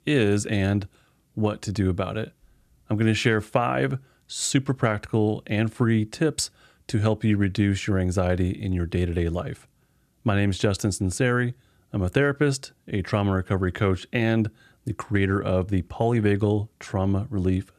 is and what to do about it? I'm going to share five super practical and free tips to help you reduce your anxiety in your day to day life. My name is Justin Sinceri, I'm a therapist, a trauma recovery coach, and the creator of the polyvagal trauma relief